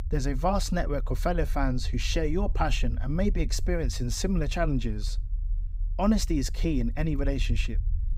There's a vast network of fellow fans who share your passion and may be experiencing similar challenges. Honesty is key in any relationship.